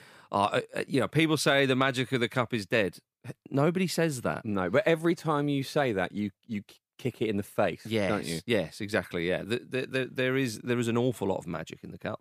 uh, uh, you know, people say the magic of the cup is dead. Nobody says that. No, but every time you say that, you you. Kick it in the face, yes. don't you? Yes, exactly. Yeah, the, the, the, there, is, there is an awful lot of magic in the